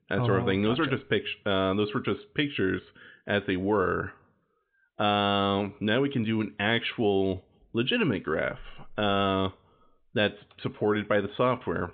That oh, sort of thing. Gotcha. Those are just pic- uh Those were just pictures as they were. Uh, now we can do an actual legitimate graph uh, that's supported by the software,